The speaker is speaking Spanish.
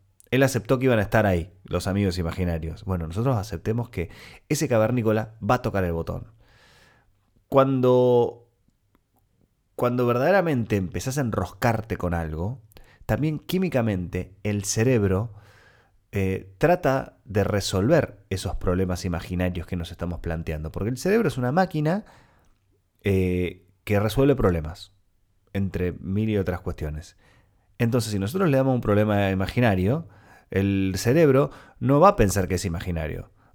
Él aceptó que iban a estar ahí, los amigos imaginarios. Bueno, nosotros aceptemos que ese cavernícola va a tocar el botón. Cuando, cuando verdaderamente empezás a enroscarte con algo, también químicamente el cerebro eh, trata de resolver esos problemas imaginarios que nos estamos planteando. Porque el cerebro es una máquina eh, que resuelve problemas, entre mil y otras cuestiones. Entonces, si nosotros le damos un problema imaginario, el cerebro no va a pensar que es imaginario,